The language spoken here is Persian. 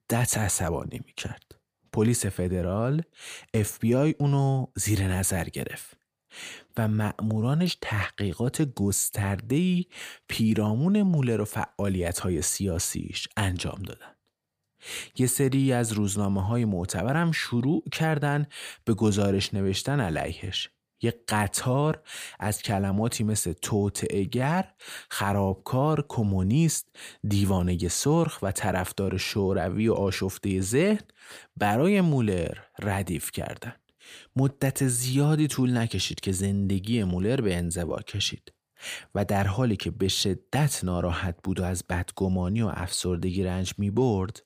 عصبانی میکرد پلیس فدرال اف بی آی اونو زیر نظر گرفت و مأمورانش تحقیقات گستردهی پیرامون مولر و فعالیت های سیاسیش انجام دادن یه سری از روزنامه های معتبرم شروع کردن به گزارش نوشتن علیهش یه قطار از کلماتی مثل توت اگر، خرابکار، کمونیست، دیوانه سرخ و طرفدار شوروی و آشفته ذهن برای مولر ردیف کردن. مدت زیادی طول نکشید که زندگی مولر به انزوا کشید. و در حالی که به شدت ناراحت بود و از بدگمانی و افسردگی رنج می برد